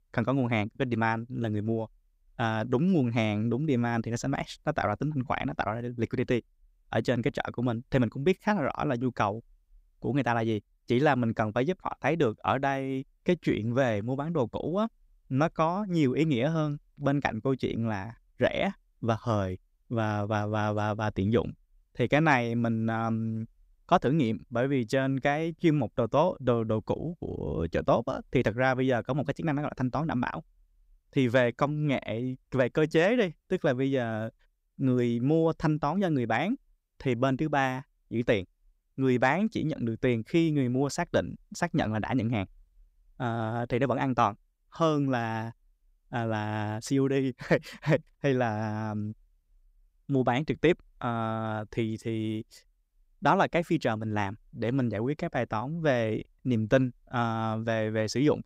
cần có nguồn hàng cái demand là người mua à, đúng nguồn hàng đúng demand thì nó sẽ match nó tạo ra tính thanh khoản nó tạo ra liquidity ở trên cái chợ của mình thì mình cũng biết khá là rõ là nhu cầu của người ta là gì chỉ là mình cần phải giúp họ thấy được ở đây cái chuyện về mua bán đồ cũ đó, nó có nhiều ý nghĩa hơn bên cạnh câu chuyện là rẻ và hời và và và và, và, và tiện dụng thì cái này mình um, có thử nghiệm bởi vì trên cái chuyên mục đồ tốt đồ đồ cũ của chợ tốt thì thật ra bây giờ có một cái chức năng nó gọi là thanh toán đảm bảo thì về công nghệ về cơ chế đi tức là bây giờ người mua thanh toán cho người bán thì bên thứ ba giữ tiền người bán chỉ nhận được tiền khi người mua xác định xác nhận là đã nhận hàng à, thì nó vẫn an toàn hơn là là COD hay là mua bán trực tiếp thì thì đó là cái feature mình làm để mình giải quyết các bài toán về niềm tin uh, về về sử dụng